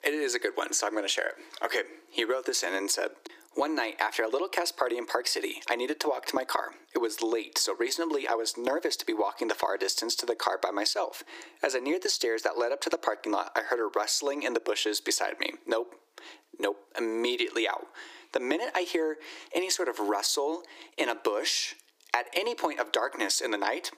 it is a good one, so I'm gonna share it. Okay, he wrote this in and said One night after a little cast party in Park City, I needed to walk to my car. It was late, so reasonably, I was nervous to be walking the far distance to the car by myself. As I neared the stairs that led up to the parking lot, I heard a rustling in the bushes beside me. Nope, nope, immediately out. The minute I hear any sort of rustle in a bush, at any point of darkness in the night,